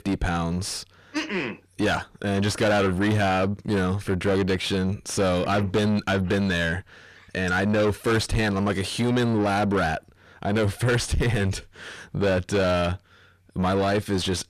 pounds. Mm-mm. Yeah. And I just got out of rehab, you know, for drug addiction. So I've been, I've been there and I know firsthand I'm like a human lab rat. I know firsthand that, uh, my life is just